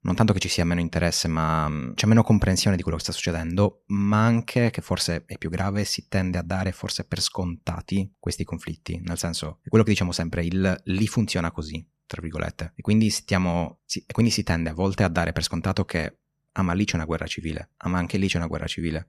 non tanto che ci sia meno interesse ma c'è meno comprensione di quello che sta succedendo ma anche che forse è più grave si tende a dare forse per scontati questi conflitti nel senso è quello che diciamo sempre il lì funziona così tra virgolette e quindi, stiamo, si, e quindi si tende a volte a dare per scontato che ah ma lì c'è una guerra civile ah ma anche lì c'è una guerra civile